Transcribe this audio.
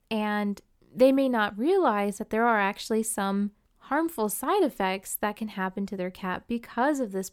And they may not realize that there are actually some. Harmful side effects that can happen to their cat because of this